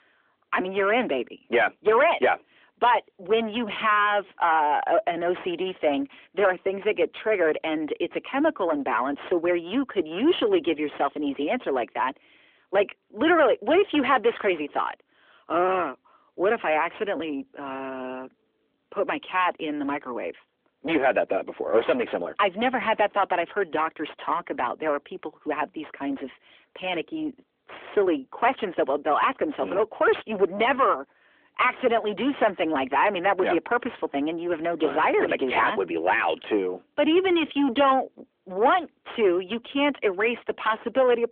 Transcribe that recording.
I mean, you're in, baby. Yeah. You're in. Yeah. But when you have uh, a, an OCD thing, there are things that get triggered and it's a chemical imbalance. So, where you could usually give yourself an easy answer like that, like literally, what if you had this crazy thought? Uh, oh, what if I accidentally. Uh, Put my cat in the microwave. You've had that thought before or something similar? I've never had that thought, but I've heard doctors talk about there are people who have these kinds of panicky, silly questions that will they'll ask themselves. Mm-hmm. And, of course, you would never accidentally do something like that. I mean, that would yeah. be a purposeful thing, and you have no desire uh, to do that. And the cat would be loud, too. But even if you don't want to, you can't erase the possibility of,